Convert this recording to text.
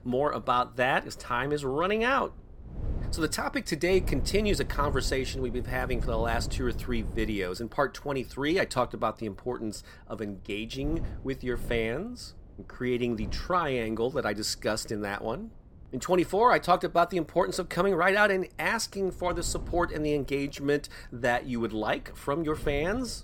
more about that, as time is running out. So, the topic today continues a conversation we've been having for the last two or three videos. In part 23, I talked about the importance of engaging with your fans and creating the triangle that I discussed in that one. In 24, I talked about the importance of coming right out and asking for the support and the engagement that you would like from your fans